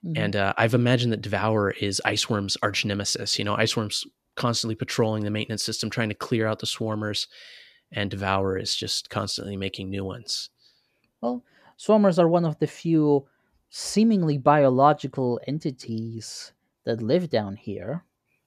And uh, I've imagined that Devourer is Iceworm's arch nemesis. You know, Iceworm's constantly patrolling the maintenance system, trying to clear out the swarmers, and Devourer is just constantly making new ones. Well, swarmers are one of the few seemingly biological entities that live down here as